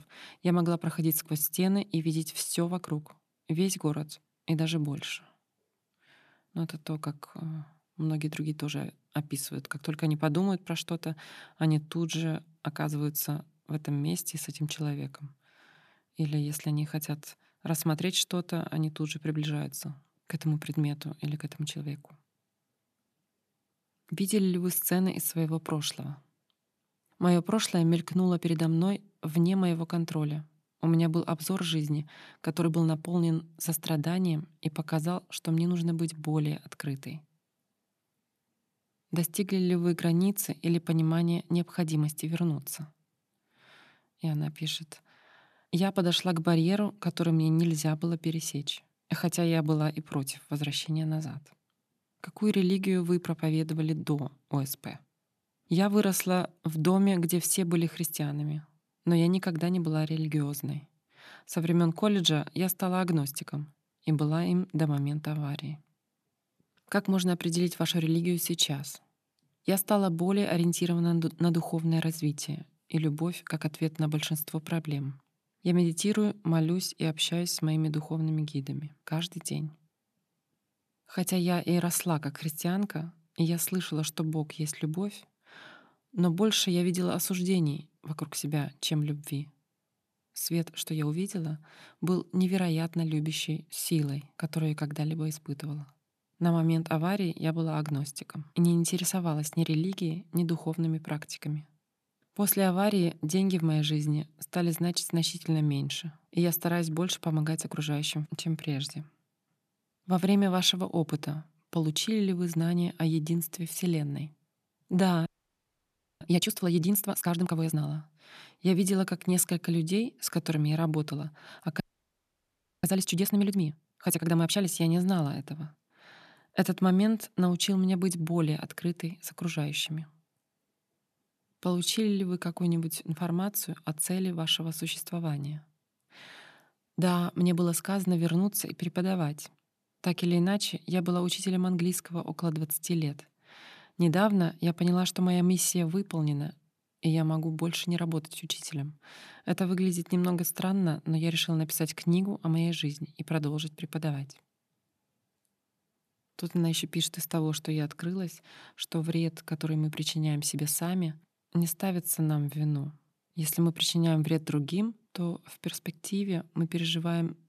Я могла проходить сквозь стены и видеть все вокруг, весь город и даже больше. Но это то, как многие другие тоже описывают. Как только они подумают про что-то, они тут же оказываются в этом месте с этим человеком. Или если они хотят рассмотреть что-то, они тут же приближаются к этому предмету или к этому человеку. Видели ли вы сцены из своего прошлого? Мое прошлое мелькнуло передо мной вне моего контроля. У меня был обзор жизни, который был наполнен состраданием и показал, что мне нужно быть более открытой. Достигли ли вы границы или понимания необходимости вернуться? И она пишет. Я подошла к барьеру, который мне нельзя было пересечь, хотя я была и против возвращения назад какую религию вы проповедовали до ОСП. Я выросла в доме, где все были христианами, но я никогда не была религиозной. Со времен колледжа я стала агностиком и была им до момента аварии. Как можно определить вашу религию сейчас? Я стала более ориентирована на духовное развитие и любовь как ответ на большинство проблем. Я медитирую, молюсь и общаюсь с моими духовными гидами каждый день. Хотя я и росла как христианка, и я слышала, что Бог есть любовь, но больше я видела осуждений вокруг себя, чем любви. Свет, что я увидела, был невероятно любящей силой, которую я когда-либо испытывала. На момент аварии я была агностиком и не интересовалась ни религией, ни духовными практиками. После аварии деньги в моей жизни стали значить значительно меньше, и я стараюсь больше помогать окружающим, чем прежде. Во время вашего опыта, получили ли вы знания о единстве Вселенной? Да, я чувствовала единство с каждым, кого я знала. Я видела, как несколько людей, с которыми я работала, оказались чудесными людьми, хотя, когда мы общались, я не знала этого. Этот момент научил меня быть более открытой с окружающими. Получили ли вы какую-нибудь информацию о цели вашего существования? Да, мне было сказано вернуться и преподавать. Так или иначе, я была учителем английского около 20 лет. Недавно я поняла, что моя миссия выполнена, и я могу больше не работать учителем. Это выглядит немного странно, но я решила написать книгу о моей жизни и продолжить преподавать. Тут она еще пишет из того, что я открылась, что вред, который мы причиняем себе сами, не ставится нам в вину. Если мы причиняем вред другим, то в перспективе мы переживаем